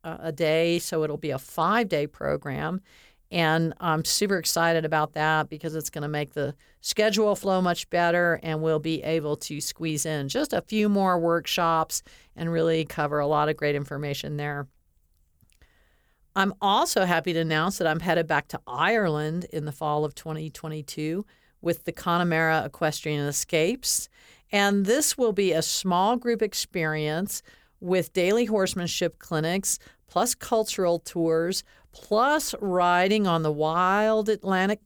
uh, a day, so it'll be a five day program. And I'm super excited about that because it's going to make the schedule flow much better, and we'll be able to squeeze in just a few more workshops and really cover a lot of great information there. I'm also happy to announce that I'm headed back to Ireland in the fall of 2022 with the Connemara Equestrian Escapes. And this will be a small group experience with daily horsemanship clinics, plus cultural tours, plus riding on the wild Atlantic